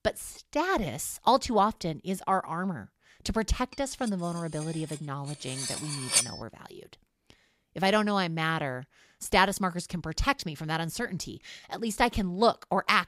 But status all too often is our armor to protect us from the vulnerability of acknowledging that we need to know we're valued. If I don't know I matter, status markers can protect me from that uncertainty. At least I can look or